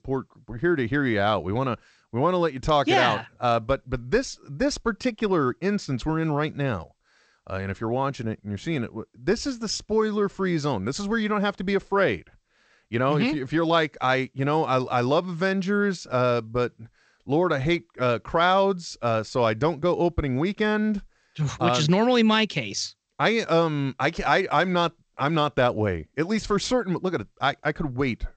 We're here to hear you out. We want to we want to let you talk yeah. it out. Uh, but but this this particular instance we're in right now, uh, and if you're watching it and you're seeing it, this is the spoiler free zone. This is where you don't have to be afraid you know mm-hmm. if you're like i you know I, I love avengers uh but lord i hate uh crowds uh so i don't go opening weekend which uh, is normally my case i um i, I i'm i not i'm not that way at least for certain look at it i, I could wait